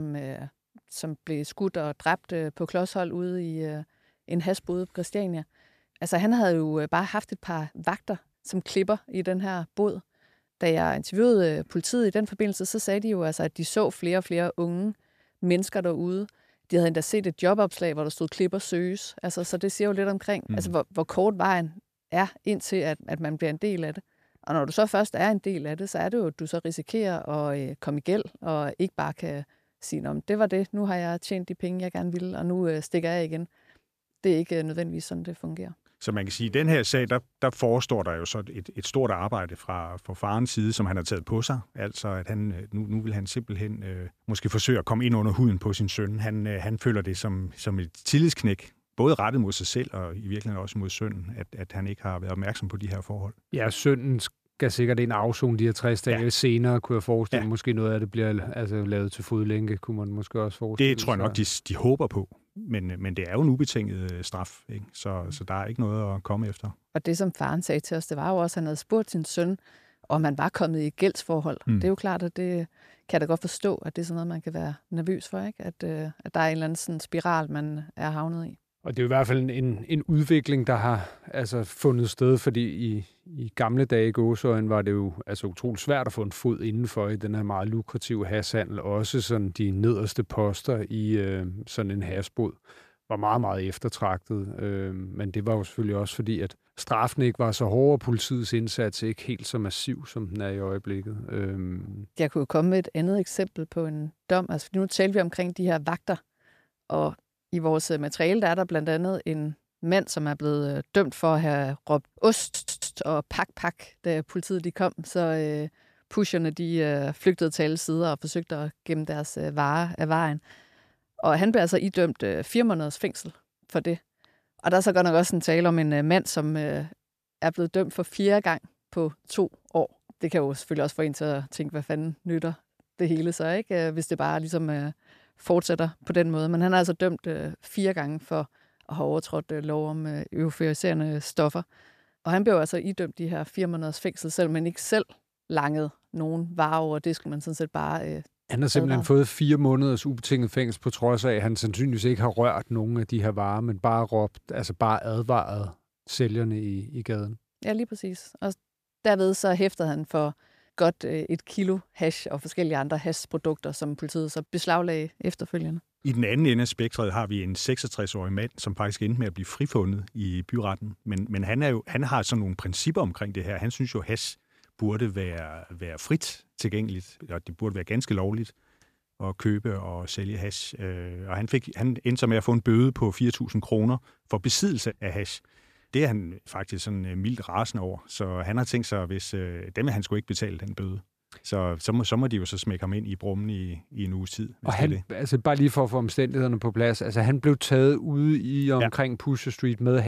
øh, som blev skudt og dræbt øh, på Klodshold ude i... Øh, en hasbod på Christiania. Altså han havde jo øh, bare haft et par vagter, som klipper i den her bod. Da jeg interviewede øh, politiet i den forbindelse, så sagde de jo, altså, at de så flere og flere unge mennesker derude. De havde endda set et jobopslag, hvor der stod klipper søges. Altså, så det ser jo lidt omkring, mm. altså, hvor, hvor kort vejen er, indtil at, at man bliver en del af det. Og når du så først er en del af det, så er det jo, at du så risikerer at øh, komme i gæld, og ikke bare kan sige, det var det, nu har jeg tjent de penge, jeg gerne ville, og nu øh, stikker jeg igen. Det er ikke nødvendigvis sådan, det fungerer. Så man kan sige, at i den her sag, der, der forestår der jo så et, et stort arbejde fra farens side, som han har taget på sig. Altså, at han, nu, nu vil han simpelthen øh, måske forsøge at komme ind under huden på sin søn. Han, øh, han føler det som, som et tillidsknæk, både rettet mod sig selv og i virkeligheden også mod sønnen, at, at han ikke har været opmærksom på de her forhold. Ja, sønnen skal sikkert ind en afzone de her 60 dage ja. senere, kunne jeg forestille mig. Ja. Måske noget af det bliver altså, lavet til fodlænge, kunne man måske også forestille Det så. tror jeg nok, de, de håber på. Men, men det er jo en ubetinget straf, ikke? Så, så der er ikke noget at komme efter. Og det som faren sagde til os, det var jo også, at han havde spurgt sin søn, om man var kommet i gældsforhold. Mm. Det er jo klart, at det kan jeg da godt forstå, at det er sådan noget, man kan være nervøs for, ikke? At, at der er en eller anden sådan spiral, man er havnet i. Og det er i hvert fald en, en udvikling, der har altså, fundet sted, fordi i, i gamle dage i gåsøjen var det jo altså, utroligt svært at få en fod indenfor i den her meget lukrative hashandel, også sådan de nederste poster i øh, sådan en hasbod var meget, meget eftertragtet. Øh, men det var jo selvfølgelig også fordi, at straffen ikke var så hård, og politiets indsats ikke helt så massiv, som den er i øjeblikket. Øh. Jeg kunne jo komme med et andet eksempel på en dom. Altså, fordi nu taler vi omkring de her vagter, og i vores materiale der er der blandt andet en mand, som er blevet dømt for at have råbt ost og pak-pak, da politiet de kom, så pusherne flygtede til alle sider og forsøgte at gemme deres varer af vejen. Og han blev altså idømt fire måneders fængsel for det. Og der er så godt nok også en tale om en mand, som er blevet dømt for fire gang på to år. Det kan jo selvfølgelig også få en til at tænke, hvad fanden nytter det hele så, ikke hvis det bare er ligesom fortsætter på den måde. Men han er altså dømt uh, fire gange for at have overtrådt uh, lov om uh, stoffer. Og han blev altså idømt de her fire måneders fængsel, selvom man ikke selv langede nogen varer over. Det skal man sådan set bare... Uh, han har advaret. simpelthen fået fire måneders ubetinget fængsel, på trods af, at han sandsynligvis ikke har rørt nogen af de her varer, men bare, råbt, altså bare advaret sælgerne i, i gaden. Ja, lige præcis. Og derved så hæfter han for godt et kilo hash og forskellige andre hashprodukter, som politiet så beslaglagde efterfølgende. I den anden ende af spektret har vi en 66-årig mand, som faktisk endte med at blive frifundet i byretten. Men, men han, er jo, han har sådan nogle principper omkring det her. Han synes jo, hash burde være, være frit tilgængeligt, og det burde være ganske lovligt at købe og sælge hash. Og han, fik, han endte så med at få en bøde på 4.000 kroner for besiddelse af hash. Det er han faktisk sådan mild rasende over. Så han har tænkt sig, at øh, han skulle ikke betale den bøde. Så, så, må, så må de jo så smække ham ind i brummen i, i en uges tid. Og hvis han, det. altså bare lige for at få omstændighederne på plads, altså han blev taget ude i omkring ja. Pusher Street med